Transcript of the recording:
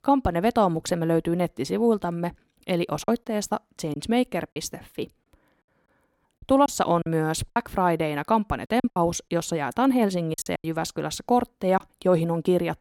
vetoomuksemme löytyy nettisivuiltamme eli osoitteesta changemaker.fi. Tulossa on myös Black Fridayina kampanjetempaus, jossa jaetaan Helsingissä ja Jyväskylässä kortteja, joihin on